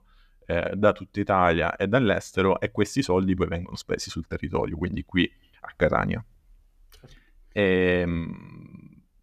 eh, da tutta Italia e dall'estero e questi soldi poi vengono spesi sul territorio, quindi qui a Catania. E,